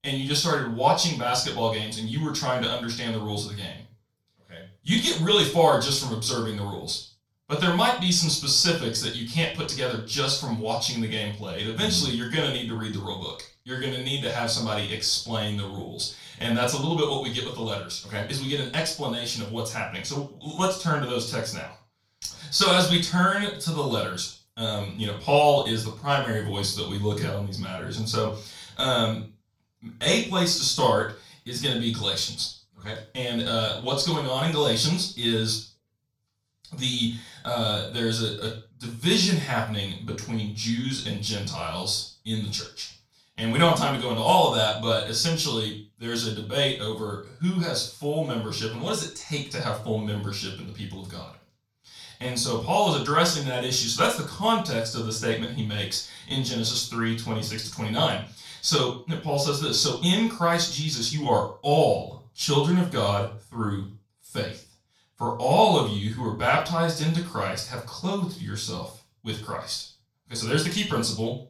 and you just started watching basketball games, and you were trying to understand the rules of the game. You'd get really far just from observing the rules. But there might be some specifics that you can't put together just from watching the game played. Eventually, mm-hmm. you're going to need to read the rule book. You're going to need to have somebody explain the rules. And that's a little bit what we get with the letters, okay? Is we get an explanation of what's happening. So let's turn to those texts now. So as we turn to the letters, um, you know, Paul is the primary voice that we look at on these matters. And so um, a place to start is going to be Galatians. Okay. And uh, what's going on in Galatians is the, uh, there's a, a division happening between Jews and Gentiles in the church. And we don't have time to go into all of that, but essentially, there's a debate over who has full membership and what does it take to have full membership in the people of God. And so Paul is addressing that issue. So that's the context of the statement he makes in Genesis 3 26 to 29. So Paul says this So in Christ Jesus, you are all children of God through faith. For all of you who are baptized into Christ have clothed yourself with Christ. Okay, so there's the key principle.